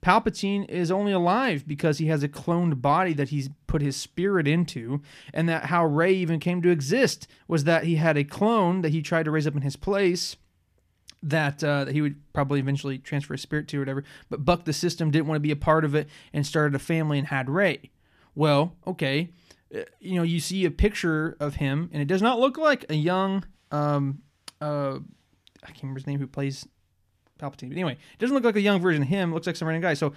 palpatine is only alive because he has a cloned body that he's put his spirit into and that how ray even came to exist was that he had a clone that he tried to raise up in his place that, uh, that he would probably eventually transfer his spirit to or whatever but buck the system didn't want to be a part of it and started a family and had ray well okay uh, you know you see a picture of him and it does not look like a young um, uh, i can't remember his name who plays Palpatine. But anyway, it doesn't look like a young version of him. Looks like some random guy. So